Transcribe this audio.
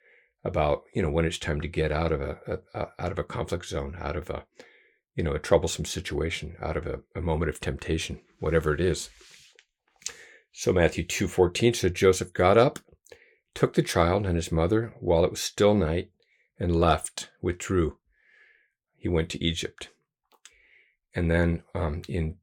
about you know when it's time to get out of a, a, a out of a conflict zone, out of a you know a troublesome situation, out of a, a moment of temptation, whatever it is. So Matthew 2:14 so Joseph got up, took the child and his mother while it was still night, and left, withdrew. He went to Egypt, and then um, in